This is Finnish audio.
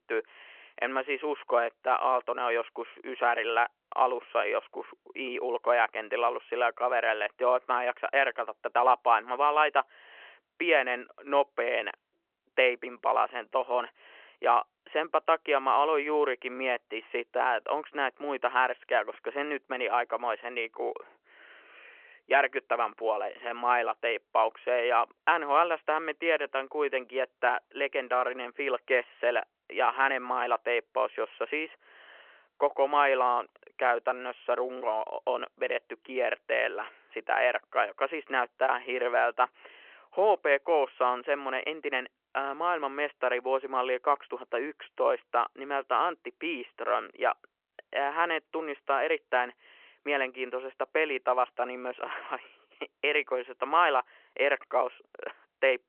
En mä siis usko, että Aaltonen on joskus ysärillä alussa joskus i ulkoja ollut sillä kavereille, että joo, että mä en jaksa erkata tätä lapaa. Mä vaan laitan pienen nopeen teipin palasen tohon. Ja senpä takia mä aloin juurikin miettiä sitä, että onko näitä muita härskeä koska se nyt meni aikamoisen niinku järkyttävän puoleiseen mailateippaukseen. Ja NHLstähän me tiedetään kuitenkin, että legendaarinen Phil Kessel ja hänen mailateippaus, jossa siis Koko mailaan käytännössä runko on vedetty kierteellä sitä erkkaa, joka siis näyttää hirveältä. HPK on semmoinen entinen maailmanmestari vuosimallia 2011 nimeltä Antti Piiström Ja hänet tunnistaa erittäin mielenkiintoisesta pelitavasta, niin myös erikoisesta